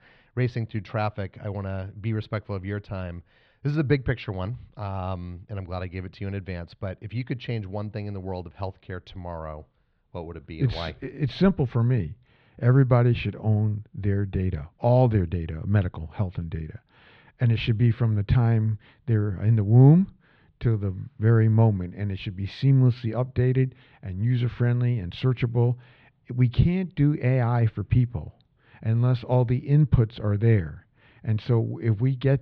racing through traffic, I wanna be respectful of your time. This is a big picture one, um, and I'm glad I gave it to you in advance. But if you could change one thing in the world of healthcare tomorrow, what would it be? It's, and why? it's simple for me. Everybody should own their data, all their data, medical, health, and data. And it should be from the time they're in the womb to the very moment. And it should be seamlessly updated and user friendly and searchable. We can't do AI for people unless all the inputs are there. And so if we get